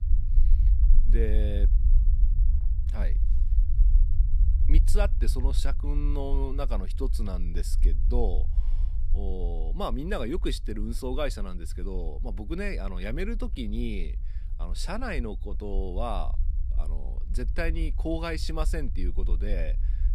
。ではい3つあってその社訓の中の1つなんですけどおまあみんながよく知ってる運送会社なんですけど、まあ、僕ねあの辞める時にあの社内のことはあの絶対に口外しませんっていうことで